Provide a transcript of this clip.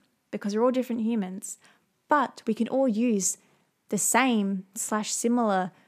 because we're all different humans. But we can all use the same slash similar